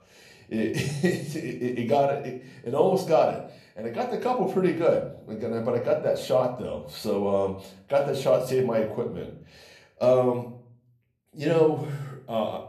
uh, it, it, it got it. it, it almost got it, and it got the couple pretty good. But I got that shot though, so um, got that shot, saved my equipment. Um, you know, uh,